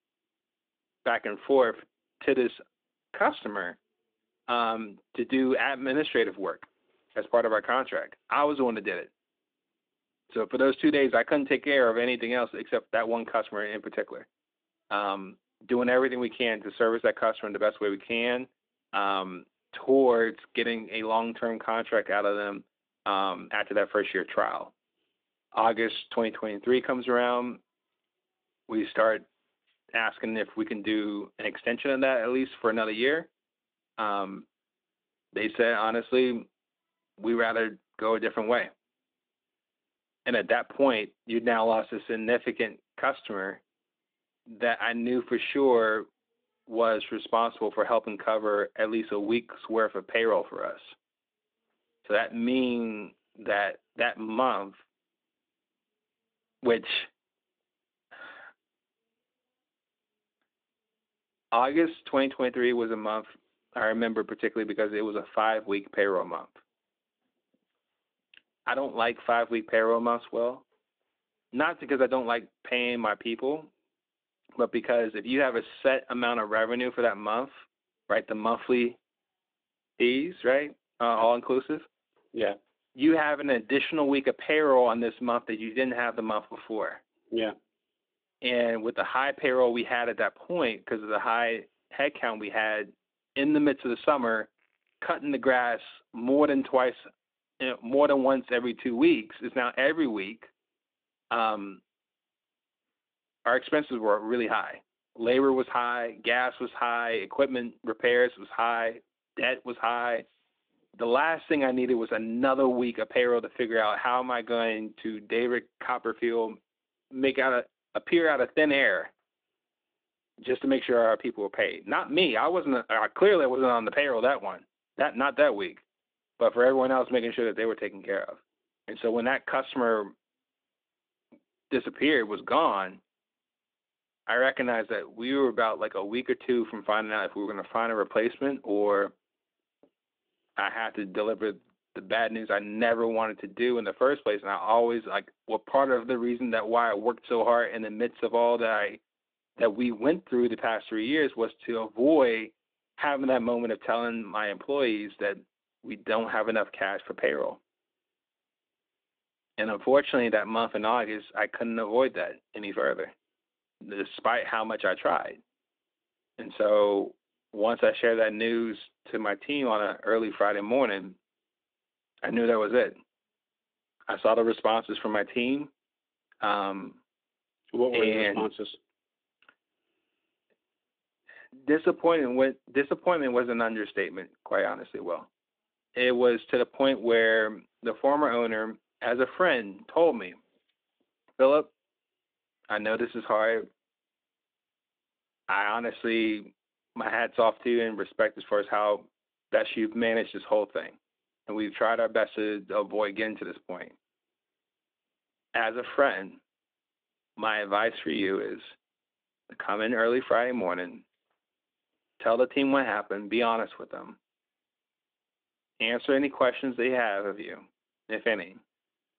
back and forth to this customer um, to do administrative work as part of our contract. I was the one that did it. So, for those two days, I couldn't take care of anything else except that one customer in particular. Um, doing everything we can to service that customer in the best way we can um, towards getting a long term contract out of them um, after that first year trial. August 2023 comes around. We start asking if we can do an extension of that, at least for another year. Um, they said, honestly, we'd rather go a different way. And at that point, you'd now lost a significant customer that I knew for sure was responsible for helping cover at least a week's worth of payroll for us. So that means that that month, which August 2023 was a month I remember particularly because it was a five week payroll month i don't like five week payroll months well not because i don't like paying my people but because if you have a set amount of revenue for that month right the monthly fees right uh, all inclusive yeah you have an additional week of payroll on this month that you didn't have the month before yeah and with the high payroll we had at that point because of the high headcount we had in the midst of the summer cutting the grass more than twice more than once every two weeks is now every week. Um, our expenses were really high. Labor was high. Gas was high. Equipment repairs was high. Debt was high. The last thing I needed was another week of payroll to figure out how am I going to David Copperfield make out a appear out of thin air just to make sure our people were paid. Not me. I wasn't, I clearly wasn't on the payroll. That one that not that week. But for everyone else making sure that they were taken care of. And so when that customer disappeared, was gone, I recognized that we were about like a week or two from finding out if we were going to find a replacement or I had to deliver the bad news I never wanted to do in the first place. And I always like, well, part of the reason that why I worked so hard in the midst of all that I, that we went through the past three years was to avoid having that moment of telling my employees that. We don't have enough cash for payroll, and unfortunately, that month in August, I couldn't avoid that any further, despite how much I tried. And so, once I shared that news to my team on an early Friday morning, I knew that was it. I saw the responses from my team. Um, what were the responses? Disappointment went. Disappointment was an understatement, quite honestly. Well it was to the point where the former owner as a friend told me philip i know this is hard i honestly my hat's off to you in respect as far as how best you've managed this whole thing and we've tried our best to avoid getting to this point as a friend my advice for you is to come in early friday morning tell the team what happened be honest with them Answer any questions they have of you, if any.